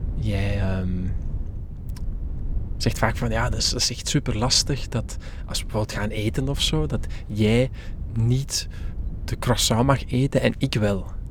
Jij uh, zegt vaak van ja, dat is, dat is echt super lastig dat als we bijvoorbeeld gaan eten of zo, dat jij niet de croissant mag eten en ik wel.